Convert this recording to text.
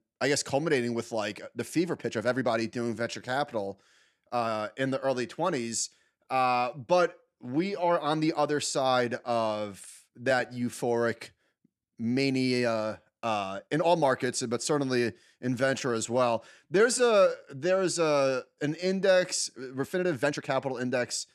i guess culminating with like the fever pitch of everybody doing venture capital uh, in the early 20s uh, but we are on the other side of that euphoric mania uh, in all markets but certainly in venture as well there's a there's a, an index refinitive venture capital index